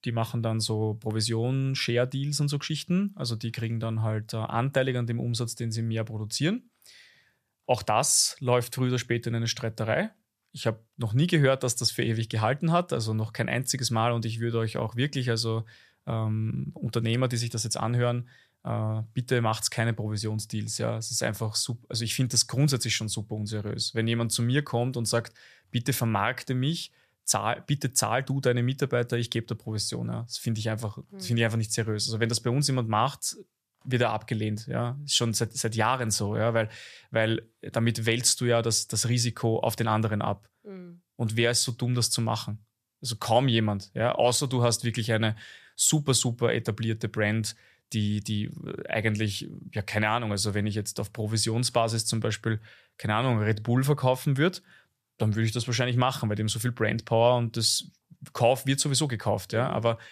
Die machen dann so Provision, Share Deals und so Geschichten. Also die kriegen dann halt äh, Anteile an dem Umsatz, den sie mehr produzieren. Auch das läuft früher oder später in eine Streiterei. Ich habe noch nie gehört, dass das für ewig gehalten hat, also noch kein einziges Mal. Und ich würde euch auch wirklich, also ähm, Unternehmer, die sich das jetzt anhören, äh, bitte macht es keine Provisionsdeals. Ja. Es ist einfach super, also ich finde das grundsätzlich schon super unseriös. Wenn jemand zu mir kommt und sagt, bitte vermarkte mich, zahl, bitte zahl du deine Mitarbeiter, ich gebe der Provision. Ja. Das finde ich, mhm. find ich einfach nicht seriös. Also wenn das bei uns jemand macht, wieder abgelehnt, ja. Ist schon seit, seit Jahren so, ja, weil, weil damit wälzt du ja das, das Risiko auf den anderen ab. Mhm. Und wer ist so dumm, das zu machen? Also kaum jemand, ja. Außer du hast wirklich eine super, super etablierte Brand, die, die eigentlich, ja, keine Ahnung, also wenn ich jetzt auf Provisionsbasis zum Beispiel, keine Ahnung, Red Bull verkaufen würde, dann würde ich das wahrscheinlich machen, weil dem so viel Brand Power und das Kauf wird sowieso gekauft, ja. Aber